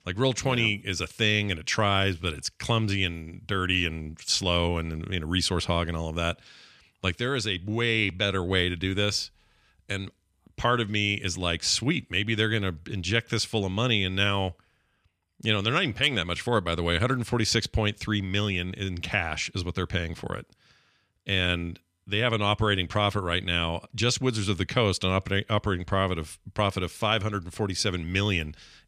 like real 20 yeah. is a thing and it tries but it's clumsy and dirty and slow and you know resource hog and all of that like there is a way better way to do this and part of me is like sweet maybe they're gonna inject this full of money and now you know they're not even paying that much for it by the way 146.3 million in cash is what they're paying for it and they have an operating profit right now. Just Wizards of the Coast, an operating profit of profit of five hundred and forty seven million